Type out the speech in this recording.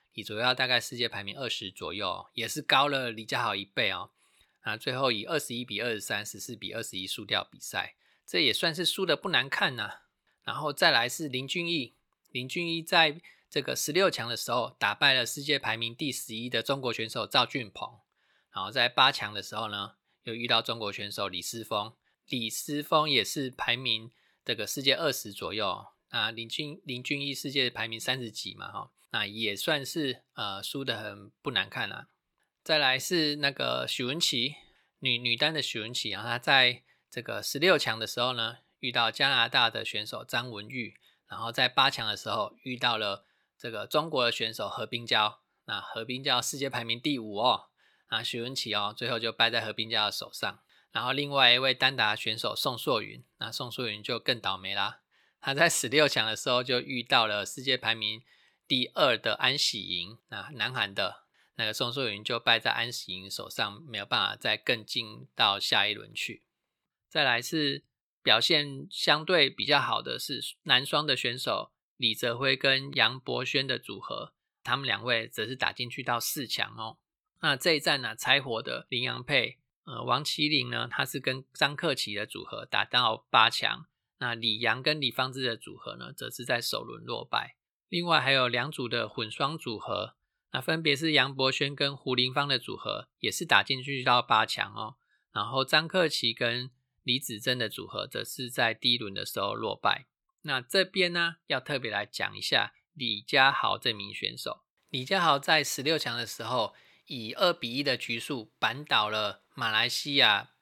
李卓耀大概世界排名二十左右，也是高了李佳豪一倍哦。啊，最后以二十一比二十三，十四比二十一输掉比赛，这也算是输的不难看呐、啊。然后再来是林俊逸，林俊逸在这个十六强的时候打败了世界排名第十一的中国选手赵俊鹏，然后在八强的时候呢？又遇到中国选手李思峰，李思峰也是排名这个世界二十左右啊，林俊林俊益世界排名三十几嘛、哦，哈，那也算是呃输的很不难看啦、啊。再来是那个许文琪，女女单的许文琪后、啊、她在这个十六强的时候呢，遇到加拿大的选手张文玉，然后在八强的时候遇到了这个中国的选手何冰娇，那何冰娇世界排名第五哦。啊，徐文琪哦，最后就败在何冰娇的手上。然后另外一位单打选手宋硕云，那、啊、宋硕云就更倒霉啦。他在十六强的时候就遇到了世界排名第二的安喜莹，啊，南韩的那个宋硕云就败在安喜莹手上，没有办法再更进到下一轮去。再来是表现相对比较好的是男双的选手李哲辉跟杨博轩的组合，他们两位则是打进去到四强哦。那这一站呢，才火的林洋配，呃，王麒麟呢，他是跟张克奇的组合打到八强。那李阳跟李芳芝的组合呢，则是在首轮落败。另外还有两组的混双组合，那分别是杨博轩跟胡林芳的组合，也是打进去到八强哦。然后张克奇跟李子珍的组合，则是在第一轮的时候落败。那这边呢，要特别来讲一下李佳豪这名选手。李佳豪在十六强的时候。以二比一的局数扳倒了马来西亚